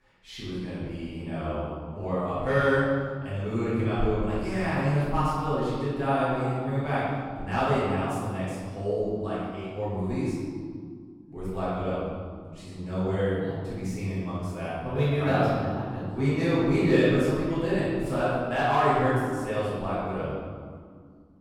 she was going to be, you know, more of her. And the movie would have came out. People would have been like, "Yeah, you know, it's a possibility. She did die, but you know, you can bring her back." But now they announced the next whole like eight more movies, worth Black Widow. She's nowhere yeah. to be seen in amongst that. But we that knew crowd. that was going to happen. We knew I mean, we I mean, did, but some people didn't. So that that already hurts the sales of Black Widow.